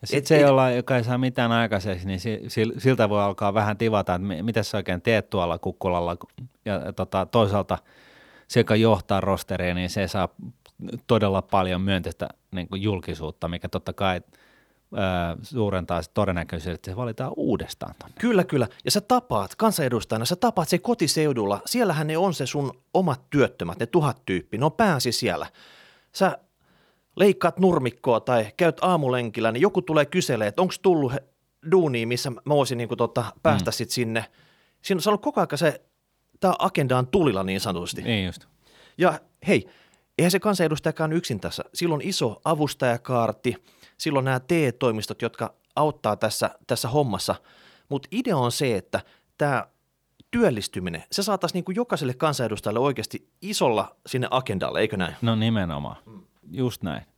Et, se, ei, olla, joka ei saa mitään aikaiseksi, niin si, si, siltä voi alkaa vähän tivata, että mitä sä oikein teet tuolla kukkulalla. Ja tota, toisaalta se, joka johtaa rosteria, niin se saa todella paljon myönteistä niin julkisuutta, mikä totta kai suurentaa se todennäköisesti, että se valitaan uudestaan. Tuonne. Kyllä, kyllä. Ja sä tapaat kansanedustajana, sä tapaat se kotiseudulla. Siellähän ne on se sun omat työttömät, ne tuhat tyyppi. Ne on pääsi siellä. Sä leikkaat nurmikkoa tai käyt aamulenkillä, niin joku tulee kyselee, että onko tullut duuni, missä mä voisin niin tuota, päästä hmm. sit sinne. Siinä on ollut koko aika se, tämä agenda on tulilla niin sanotusti. Niin just. Ja hei, Eihän se kansanedustajakaan yksin tässä, Silloin iso avustaja silloin nämä TE-toimistot, jotka auttaa tässä tässä hommassa. Mutta idea on se, että tämä työllistyminen, se saataisiin niinku jokaiselle kansanedustajalle oikeasti isolla sinne agendalle, eikö näin? No nimenomaan, just näin.